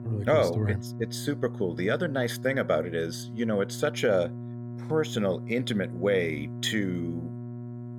A really cool oh, story. It's, it's super cool. The other nice thing about it is, you know, it's such a personal, intimate way to,